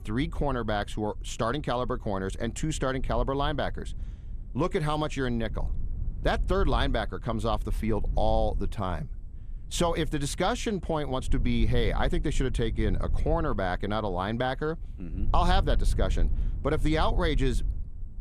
three cornerbacks who are starting caliber corners and two starting caliber linebackers. Look at how much you're in nickel. That third linebacker comes off the field all the time. So if the discussion point wants to be, hey, I think they should have taken a cornerback and not a linebacker, mm-hmm. I'll have that discussion. But if the outrage is,